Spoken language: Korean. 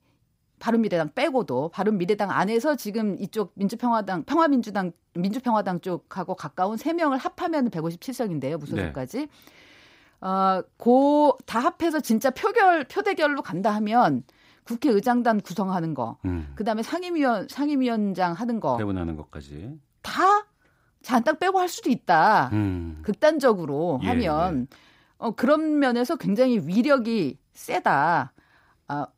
바른미래당 빼고도 바른미래당 안에서 지금 이쪽 민주평화당, 평화민주당, 민주평화당 쪽하고 가까운 세 명을 합하면 157석인데요. 무소속까지. 네. 어, 고다 합해서 진짜 표결, 표대결로 간다 하면 국회 의장단 구성하는 거. 음. 그다음에 상임위원, 상임위원장 하는 거. 대분 하는 것까지. 다 잔뜩 빼고 할 수도 있다. 음. 극단적으로 하면. 예, 네. 어, 그런 면에서 굉장히 위력이 세다.